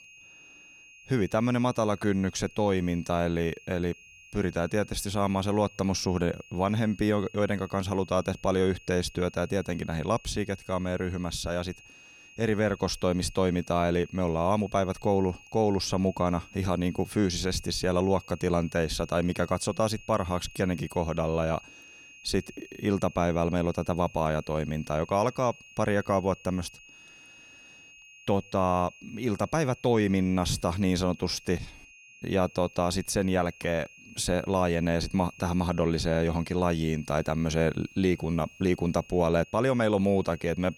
hyvin tämmöinen matala toiminta, eli, eli, pyritään tietysti saamaan se luottamussuhde vanhempiin, joiden kanssa halutaan tehdä paljon yhteistyötä ja tietenkin näihin lapsiin, ketkä on meidän ryhmässä ja sitten eri verkostoimistoimintaa, eli me ollaan aamupäivät koulu, koulussa mukana ihan niin kuin fyysisesti siellä luokkatilanteissa tai mikä katsotaan sitten parhaaksi kenenkin kohdalla ja sitten iltapäivällä meillä on tätä vapaa-ajatoimintaa, joka alkaa pari vuotta tämmöistä Tota, Iltapäivätoiminnasta niin sanotusti, ja tota, sitten sen jälkeen se laajenee sit ma- tähän mahdolliseen johonkin lajiin tai tämmöiseen liikunna- liikuntapuoleen. Et paljon meillä on muutakin, että me